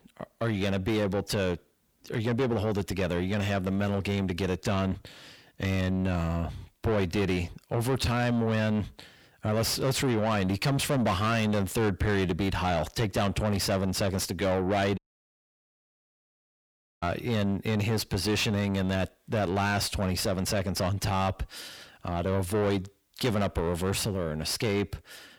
Are you going to be able to? are you going to be able to hold it together are you going to have the mental game to get it done and uh, boy did he over time when all right let's, let's rewind he comes from behind in the third period to beat hyle take down 27 seconds to go right in, in his positioning in that, that last 27 seconds on top uh, to avoid giving up a reversal or an escape